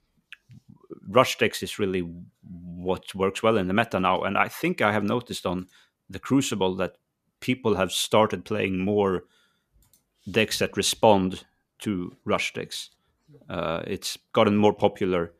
rush decks is really what works well in the meta now and i think i have noticed on the crucible that people have started playing more decks that respond to rush decks uh, it's gotten more popular